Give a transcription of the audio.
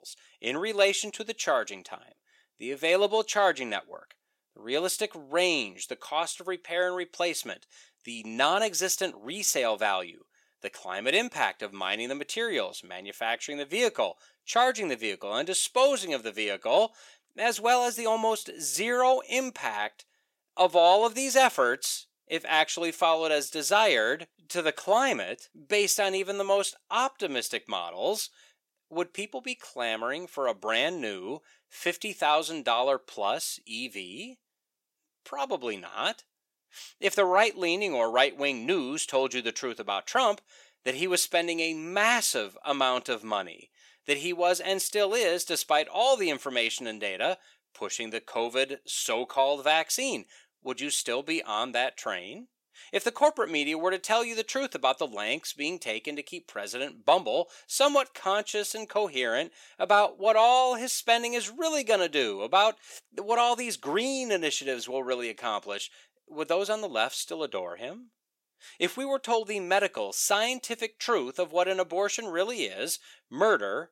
in relation to the charging time, the available charging network, the realistic range, the cost of repair and replacement, the non existent resale value, the climate impact of mining the materials, manufacturing the vehicle, charging the vehicle, and disposing of the vehicle, as well as the almost zero impact of all of these efforts, if actually followed as desired, to the climate, based on even the most optimistic models, would people be clamoring for a brand new $50,000 plus EV? Probably not. If the right leaning or right wing news told you the truth about Trump, that he was spending a massive amount of money, that he was and still is, despite all the information and data, pushing the COVID so called vaccine, would you still be on that train? If the corporate media were to tell you the truth about the lengths being taken to keep President Bumble somewhat conscious and coherent about what all his spending is really going to do, about what all these green initiatives will really accomplish, would those on the left still adore him? If we were told the medical, scientific truth of what an abortion really is, murder,